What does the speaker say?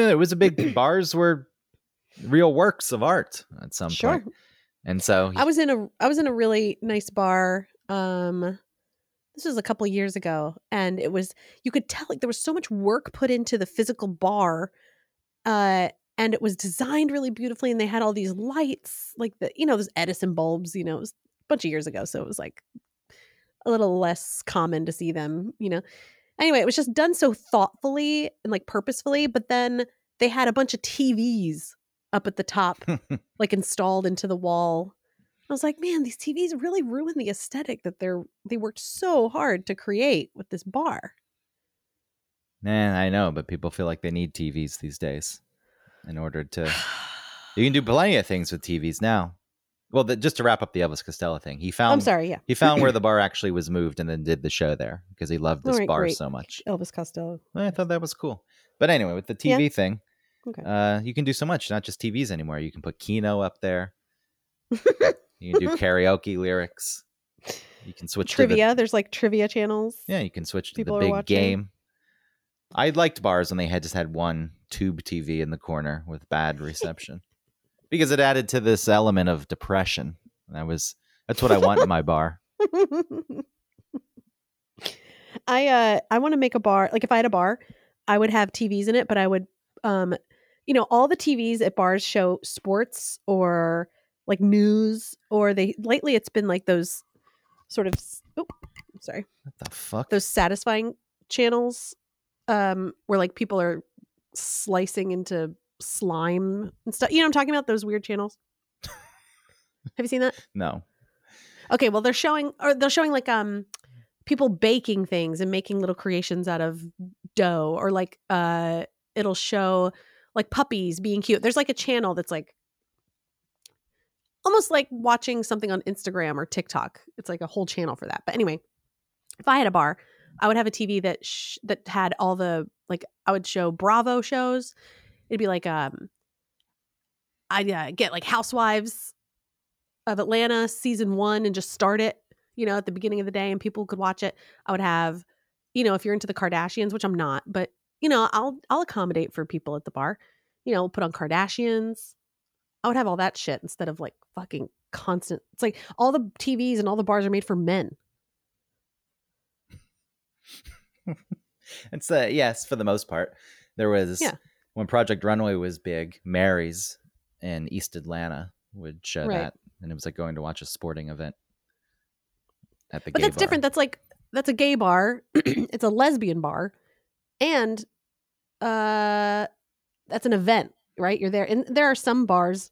it was a big, big bars were real works of art at some sure. point. And so he, I was in a I was in a really nice bar. Um this was a couple of years ago. And it was you could tell like there was so much work put into the physical bar, uh, and it was designed really beautifully and they had all these lights, like the you know, those Edison bulbs, you know, it was a bunch of years ago, so it was like a little less common to see them you know anyway it was just done so thoughtfully and like purposefully but then they had a bunch of tvs up at the top like installed into the wall i was like man these tvs really ruin the aesthetic that they're they worked so hard to create with this bar man i know but people feel like they need tvs these days in order to you can do plenty of things with tvs now well, the, just to wrap up the Elvis Costello thing, he found—I'm sorry, yeah—he found where the bar actually was moved and then did the show there because he loved this right, bar great. so much. Elvis Costello, I thought that was cool. But anyway, with the TV yeah. thing, okay. uh, you can do so much—not just TVs anymore. You can put Kino up there. you can do karaoke lyrics. You can switch trivia. To the, there's like trivia channels. Yeah, you can switch to the big watching. game. I liked bars when they had just had one tube TV in the corner with bad reception. Because it added to this element of depression, that was that's what I want in my bar. I uh, I want to make a bar like if I had a bar, I would have TVs in it. But I would, um, you know, all the TVs at bars show sports or like news. Or they lately it's been like those sort of. Oh, I'm sorry. What the fuck? Those satisfying channels um, where like people are slicing into slime and stuff. You know, what I'm talking about those weird channels. have you seen that? No. Okay, well they're showing or they're showing like um people baking things and making little creations out of dough or like uh it'll show like puppies being cute. There's like a channel that's like almost like watching something on Instagram or TikTok. It's like a whole channel for that. But anyway, if I had a bar, I would have a TV that sh- that had all the like I would show Bravo shows it'd be like um, i'd uh, get like housewives of atlanta season 1 and just start it you know at the beginning of the day and people could watch it i would have you know if you're into the kardashians which i'm not but you know i'll i'll accommodate for people at the bar you know put on kardashians i would have all that shit instead of like fucking constant it's like all the TVs and all the bars are made for men It's so uh, yes for the most part there was yeah. When Project Runway was big, Mary's in East Atlanta would show right. that. And it was like going to watch a sporting event at the gay But that's bar. different. That's like, that's a gay bar, it's a lesbian bar. And uh that's an event, right? You're there. And there are some bars